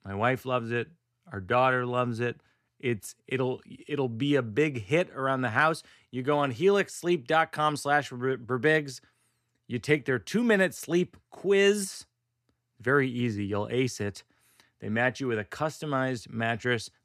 My wife loves it. Our daughter loves it. It's, it'll it'll be a big hit around the house you go on helixsleep.com slash you take their two-minute sleep quiz very easy you'll ace it they match you with a customized mattress